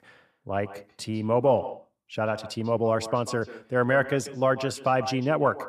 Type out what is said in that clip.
like T Mobile. Shout out to T Mobile, our sponsor. They're America's largest 5G network,